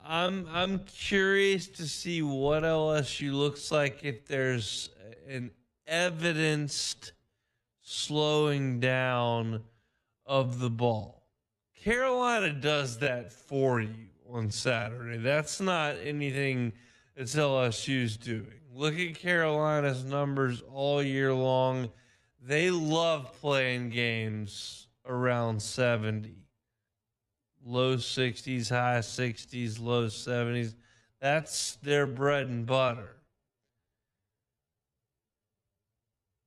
i'm, I'm curious to see what lsu looks like if there's an evidenced slowing down of the ball Carolina does that for you on Saturday. That's not anything that LSU's doing. Look at Carolina's numbers all year long. They love playing games around 70, low 60s, high 60s, low 70s. That's their bread and butter.